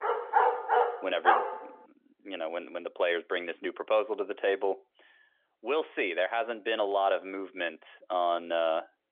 whenever you know when when the players bring this new proposal to the table we'll see there hasn't been a lot of movement on uh